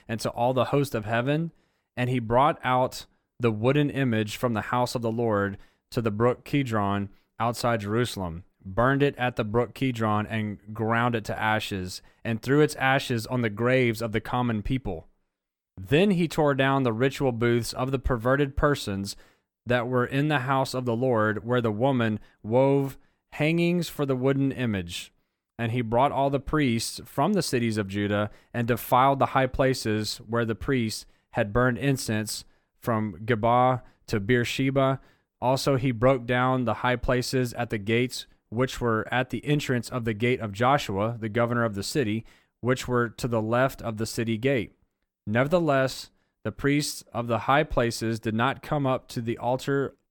and to all the host of heaven, and he brought out the wooden image from the house of the Lord to the brook Kidron outside Jerusalem, burned it at the brook Kidron and ground it to ashes and threw its ashes on the graves of the common people. Then he tore down the ritual booths of the perverted persons that were in the house of the Lord where the woman wove hangings for the wooden image. And he brought all the priests from the cities of Judah and defiled the high places where the priests had burned incense from Geba to Beersheba. Also, he broke down the high places at the gates which were at the entrance of the gate of Joshua, the governor of the city, which were to the left of the city gate. Nevertheless, the priests of the high places did not come up to the altar